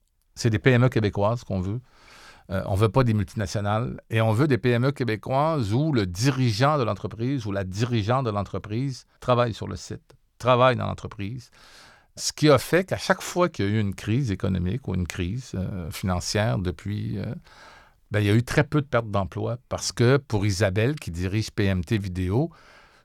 c'est des PME québécoises qu'on veut. Euh, on ne veut pas des multinationales et on veut des PME québécoises où le dirigeant de l'entreprise ou la dirigeante de l'entreprise travaille sur le site, travaille dans l'entreprise. Ce qui a fait qu'à chaque fois qu'il y a eu une crise économique ou une crise euh, financière depuis, euh, ben, il y a eu très peu de pertes d'emploi parce que pour Isabelle, qui dirige PMT Vidéo,